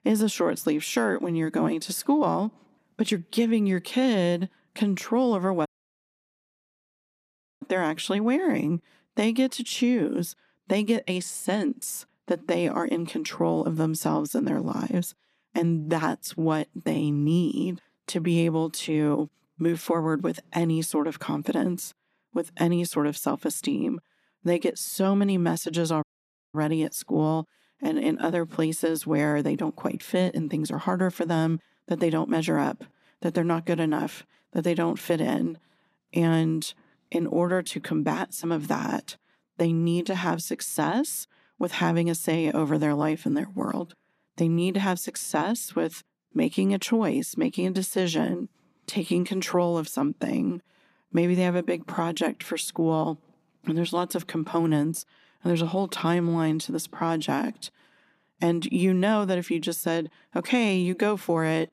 is a short sleeve shirt when you're going to school, but you're giving your kid control over what they're actually wearing. They get to choose. They get a sense that they are in control of themselves and their lives. And that's what they need to be able to move forward with any sort of confidence, with any sort of self esteem. They get so many messages already at school and in other places where they don't quite fit and things are harder for them that they don't measure up, that they're not good enough, that they don't fit in. And in order to combat some of that, they need to have success with having a say over their life and their world they need to have success with making a choice making a decision taking control of something maybe they have a big project for school and there's lots of components and there's a whole timeline to this project and you know that if you just said okay you go for it